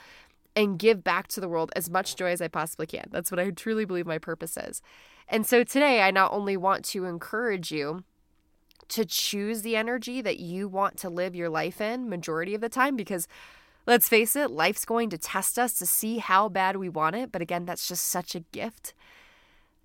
and give back to the world as much joy as I possibly can. That's what I truly believe my purpose is. And so today, I not only want to encourage you to choose the energy that you want to live your life in, majority of the time, because let's face it, life's going to test us to see how bad we want it. But again, that's just such a gift.